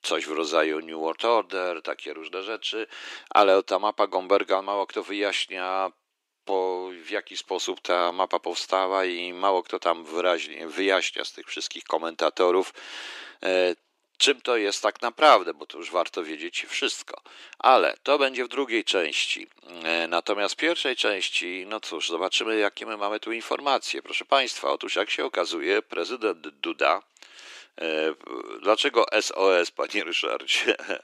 coś w rodzaju New World Order, takie różne rzeczy, ale ta mapa Gomberga mało kto wyjaśnia, po, w jaki sposób ta mapa powstała i mało kto tam wyraźnie wyjaśnia z tych wszystkich komentatorów. Czym to jest tak naprawdę, bo to już warto wiedzieć wszystko. Ale to będzie w drugiej części. Natomiast w pierwszej części, no cóż, zobaczymy, jakie my mamy tu informacje. Proszę Państwa, otóż jak się okazuje, prezydent Duda... E, dlaczego SOS, Panie Ryszardzie? E, e,